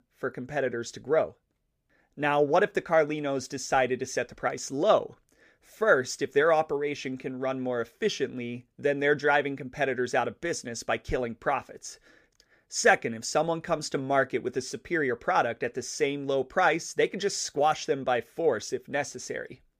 for competitors to grow. Now, what if the Carlino's decided to set the price low? First, if their operation can run more efficiently, then they're driving competitors out of business by killing profits. Second, if someone comes to market with a superior product at the same low price, they can just squash them by force if necessary.